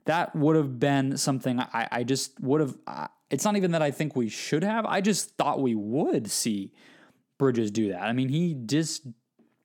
that would have been something i i just would have uh, it's not even that i think we should have i just thought we would see bridges do that i mean he just